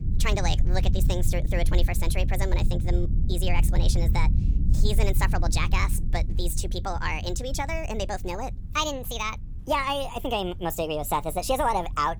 trying to like look at these things through through a 21st century prism. When I think the easier explanation is that he's an insufferable jackass but these two people are into each other and they both know it i didn't see that yeah i i think i m- mostly agree with seth is that she has a lot of